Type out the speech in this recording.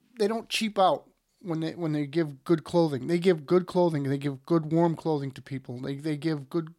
they don't cheap out when they when they give good clothing. They give good clothing, they give good warm clothing to people. They they give good